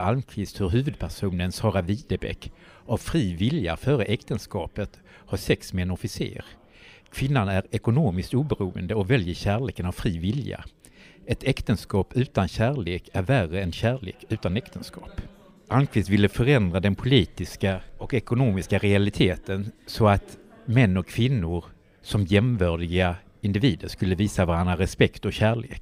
Almqvist hur huvudpersonen Sara Videbeck av fri vilja före äktenskapet har sex med en officer. Kvinnan är ekonomiskt oberoende och väljer kärleken av fri vilja. Ett äktenskap utan kärlek är värre än kärlek utan äktenskap. Almqvist ville förändra den politiska och ekonomiska realiteten så att män och kvinnor som jämvördiga individer skulle visa varandra respekt och